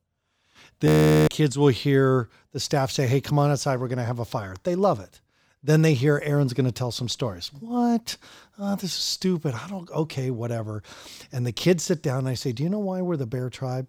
the, kids will hear the staff say hey come on outside we're going to have a fire they love it then they hear aaron's going to tell some stories what oh, this is stupid i don't okay whatever and the kids sit down and i say do you know why we're the bear